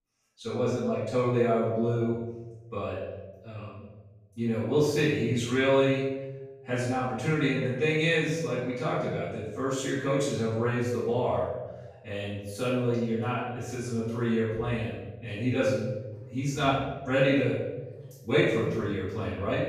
so it wasn't like totally out of the blue but um, you know we'll see he's really has an opportunity. And the thing is, like we talked about the first year coaches have raised the bar and suddenly you're not, this isn't a three-year plan and he doesn't, he's not ready to wait for a three-year plan, right?